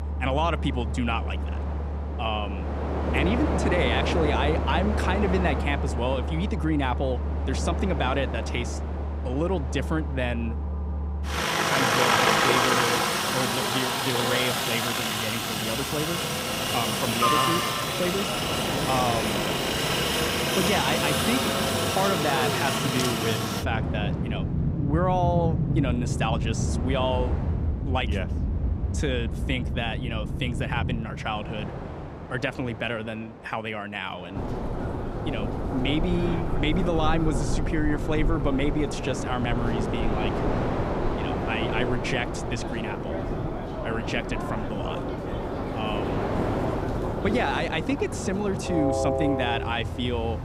and a lot of people do not like that. Um, and even today, actually, I, I'm kind of in that camp as well. If you eat the green apple, there's something about it that tastes a little different than kind of the the flavor or the the, the array of flavors that you're getting from the other flavors, um, from the other ah. fruit flavors. Interesting. Um, but yeah, I, I think part of that has to do with the fact that, you know, we're all, you know, nostalgists. We all like yes. to think that, you know, things that happened in our childhood. Are definitely better than how they are now. And, you know, maybe, maybe the lime was a superior flavor, but maybe it's just our memories being like, you know, I, I reject this green apple. I reject it from the lot. Um, but yeah, I, I think it's similar to something that I feel